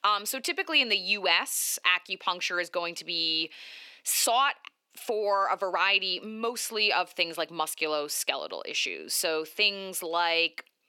Um, so typically in the U.S., acupuncture is going to be sought for a variety, mostly of things like musculoskeletal issues, so things like